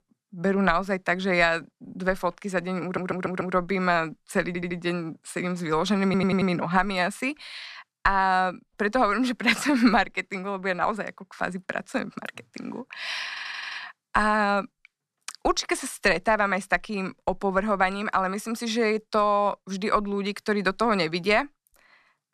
berú naozaj tak, že ja dve fotky za deň urobím a celý deň sedím s vyloženými nohami asi. A preto hovorím, že pracujem v marketingu, lebo ja naozaj ako kvázi pracujem v marketingu. A Určite sa stretávame aj s takým opovrhovaním, ale myslím si, že je to vždy od ľudí, ktorí do toho nevidia,